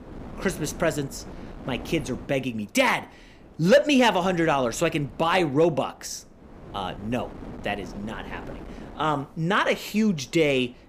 Christmas presents. My kids are begging me, "Dad, let me have 100 dollars so I can buy Robux." Uh no. That is not happening. Um, not a huge day